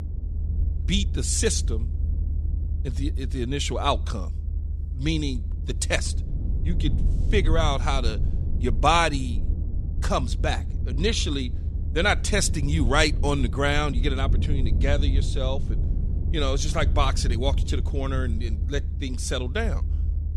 beat the system at the, at the initial outcome, meaning the test. You could figure out how to, your body comes back. Initially, they're not testing you right on the ground. You get an opportunity to gather yourself, and, you know, it's just like boxing. They walk you to the corner and, and let things settle down.